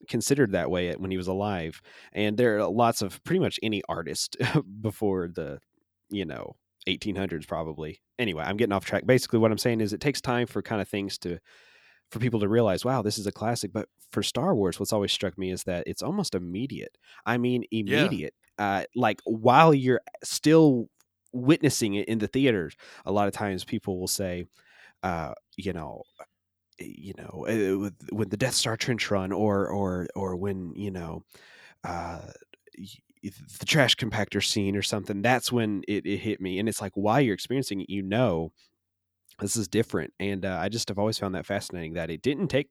considered that way when he was alive, and there are lots of pretty much any artist before the, you know, eighteen hundreds probably. Anyway, I'm getting off track. Basically, what I'm saying is it takes time for kind of things to, for people to realize, wow, this is a classic. But for Star Wars, what's always struck me is that it's almost immediate. I mean, immediate. Yeah. Uh, like while you're still witnessing it in the theaters, a lot of times people will say, uh, you know. You know, with the Death Star trench run, or or or when you know, uh, the trash compactor scene or something. That's when it, it hit me, and it's like, why you're experiencing it. You know, this is different, and uh, I just have always found that fascinating. That it didn't